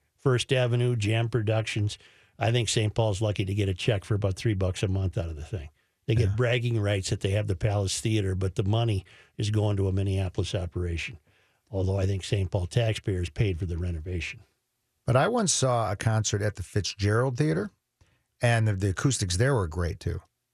First Avenue Jam Productions. I think St. Paul's lucky to get a check for about three bucks a month out of the thing. They get yeah. bragging rights that they have the Palace Theater, but the money is going to a Minneapolis operation. Although I think St. Paul taxpayers paid for the renovation. But I once saw a concert at the Fitzgerald Theater, and the, the acoustics there were great too.